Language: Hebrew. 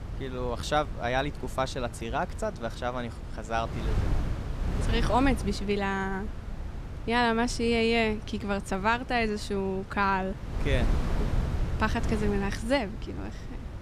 כאילו, עכשיו, היה לי תקופה של עצירה קצת, ועכשיו אני חזרתי לזה. צריך אומץ בשביל ה... יאללה, מה שיהיה יהיה, כי כבר צברת איזשהו קהל. כן. פחד כזה מן האכזב, כאילו, איך...